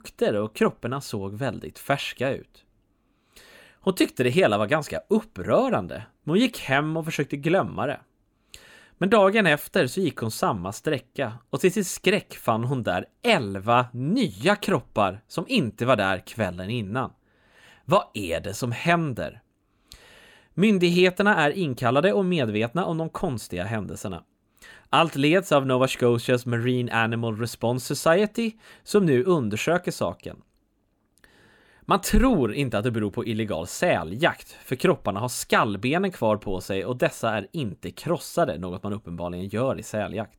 och kropparna såg väldigt färska ut. Hon tyckte det hela var ganska upprörande, men hon gick hem och försökte glömma det. Men dagen efter så gick hon samma sträcka och till sitt skräck fann hon där elva nya kroppar som inte var där kvällen innan. Vad är det som händer? Myndigheterna är inkallade och medvetna om de konstiga händelserna. Allt leds av Nova Scotias Marine Animal Response Society som nu undersöker saken. Man tror inte att det beror på illegal säljakt, för kropparna har skallbenen kvar på sig och dessa är inte krossade, något man uppenbarligen gör i